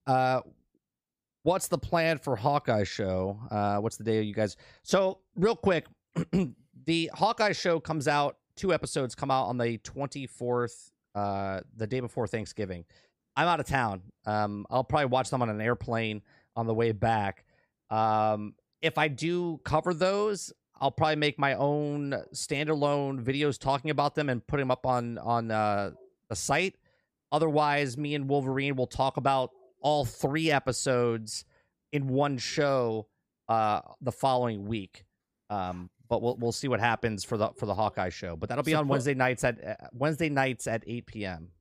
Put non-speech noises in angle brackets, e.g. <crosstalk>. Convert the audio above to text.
what's the plan for Hawkeye show? Uh, what's the day, you guys? So real quick, <clears throat> the Hawkeye show comes out. Two episodes come out on the twenty fourth, uh, the day before Thanksgiving. I'm out of town. Um, I'll probably watch them on an airplane on the way back. Um, if I do cover those, I'll probably make my own standalone videos talking about them and put them up on on uh, the site. Otherwise, me and Wolverine will talk about all three episodes in one show uh, the following week. Um, but we'll we'll see what happens for the for the Hawkeye show. But that'll be Support. on Wednesday nights at uh, Wednesday nights at eight p.m.